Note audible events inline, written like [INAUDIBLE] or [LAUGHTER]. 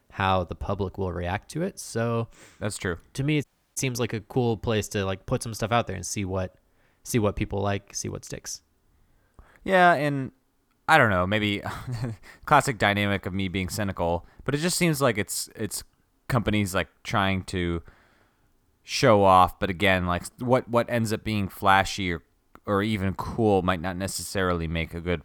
how the public will react to it. So that's true to me. It seems like a cool place to like put some stuff out there and see what, See what people like, see what sticks. Yeah, and I don't know, maybe [LAUGHS] classic dynamic of me being cynical, but it just seems like it's it's companies like trying to show off, but again, like what what ends up being flashy or, or even cool might not necessarily make a good